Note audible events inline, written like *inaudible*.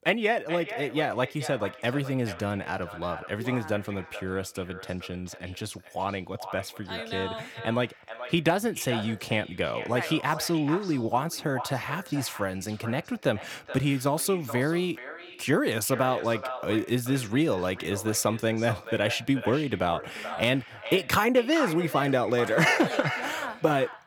and yet like it, yeah like you said like everything is done out of love everything yeah. is done from the purest of intentions and just wanting what's best for your I kid know. and like he doesn't say you can't go like right. he absolutely wants her to have these friends and connect with them but he's also very curious about like is this real like is this something that that i should be worried about yeah. and it kind of is we find out later like, yeah *laughs* but